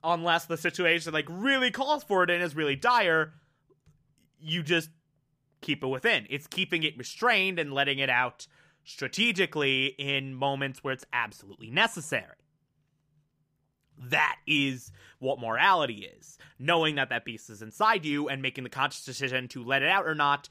unless the situation like really calls for it and is really dire you just keep it within it's keeping it restrained and letting it out strategically in moments where it's absolutely necessary that is what morality is. Knowing that that beast is inside you and making the conscious decision to let it out or not